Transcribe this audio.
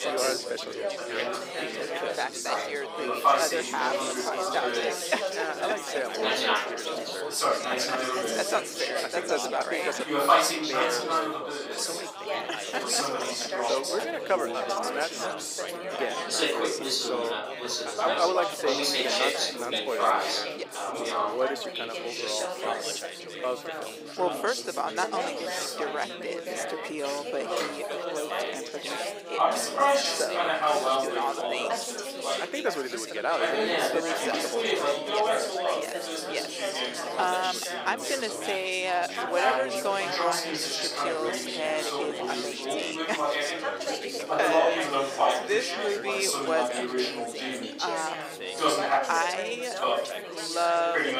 You are a special guest, yes, because of the fact that you're the other half of Podstalgic. uh, I like to say I'm one third. Peter's two thirds. that sounds fair. That think sounds that's, about I think right. That's a, fair or look at things you know so we're gonna cover us and that's again uh jordan peele so i i would like to say again non non spoilery here yes what is your kind of overall thought of the film. Well, first of all, not only did he direct it, Mr. Peel, but he wrote and produced it as well. So he was doing all the things. I think that's what he did with Get Out, isn't it? He I did, believe he so. He did the whole shebang. Yes. Yeah. Yes. Yes. Um, I'm going to say uh, whatever's going on in Mr. Peel's head is amazing because this movie was amazing. Um, I. Love.